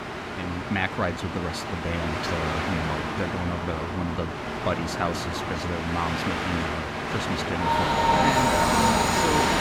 And Mac rides with the rest of the band to you know they're going over to one of the buddies' houses because their mom's making a Christmas dinner for them. And um, so